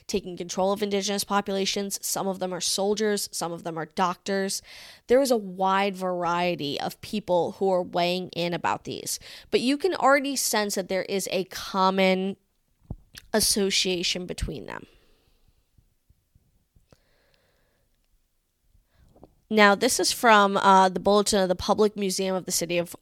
taking control of indigenous populations. Some of them are soldiers. Some of them are doctors. There is a wide variety of people who are weighing in about these, but you can already sense that there is a common association between them. Now, this is from uh, the Bulletin of the Public Museum of the City of